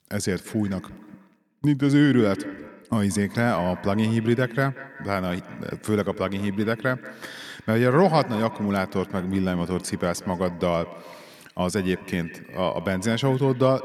ezért fújnak, mint az őrület a izékre, a plug-in hibridekre, főleg a plug-in hibridekre, mert ugye a rohadt nagy akkumulátort, meg villanymotort cipelsz magaddal, az egyébként a benzines autóddal,